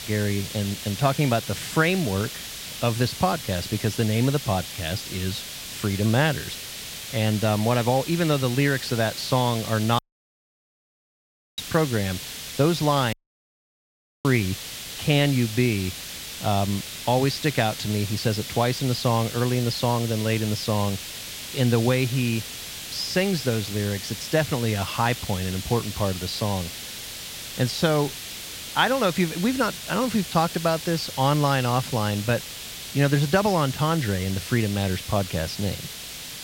gary and and talking about the framework of this podcast because the name of the podcast is freedom matters and um, what I've all, even though the lyrics of that song are not this program, those lines free? Can you be?" Um, always stick out to me. He says it twice in the song, early in the song, then late in the song. In the way he sings those lyrics, it's definitely a high point, an important part of the song. And so, I don't know if you've we've not I don't know if we've talked about this online, offline, but you know, there's a double entendre in the Freedom Matters podcast name.